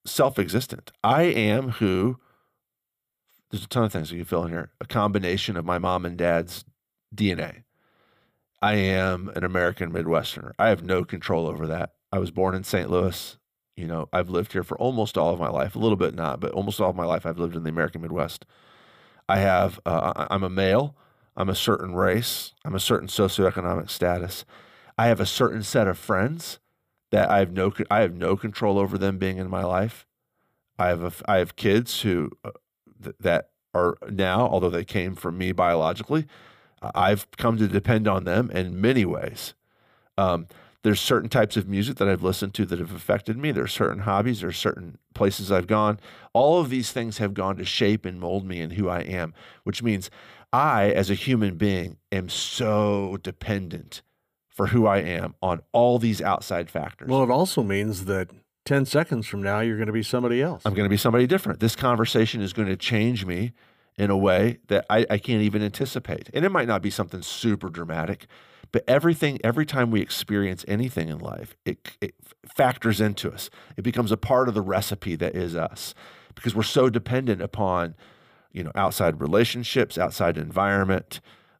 self-existent. I am who there's a ton of things you can fill in here. A combination of my mom and dad's DNA. I am an American Midwesterner. I have no control over that. I was born in St. Louis you know i've lived here for almost all of my life a little bit not but almost all of my life i've lived in the american midwest i have uh, i'm a male i'm a certain race i'm a certain socioeconomic status i have a certain set of friends that i have no i have no control over them being in my life i have a, i have kids who uh, th- that are now although they came from me biologically i've come to depend on them in many ways um there's certain types of music that I've listened to that have affected me. There are certain hobbies. There are certain places I've gone. All of these things have gone to shape and mold me and who I am, which means I, as a human being, am so dependent for who I am on all these outside factors. Well, it also means that 10 seconds from now, you're going to be somebody else. I'm going to be somebody different. This conversation is going to change me. In a way that I, I can't even anticipate. And it might not be something super dramatic, but everything, every time we experience anything in life, it, it factors into us. It becomes a part of the recipe that is us because we're so dependent upon you know, outside relationships, outside environment,